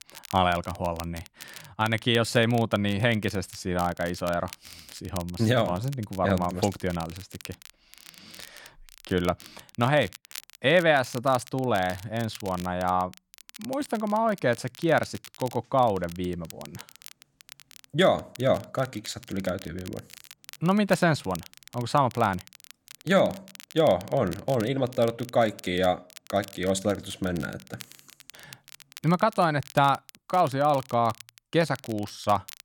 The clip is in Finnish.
alajalkahuollon, niin ainakin jos ei muuta, niin henkisesti siinä aika iso ero siinä hommassa, Joo. se niin kuin varmaan funktionaalisestikin. Kyllä. No hei, EVS taas tulee ensi vuonna, ja muistanko mä oikein, että sä kiersit koko kauden viime vuonna? Joo, joo. Kaikki kisat tuli käytyä viime No mitä sen suon? Onko sama plääni? Joo, joo, on. On ilmoittauduttu kaikki ja kaikki on arvittu, mennään, mennä. Että. Niin mä katsoin, että kausi alkaa kesäkuussa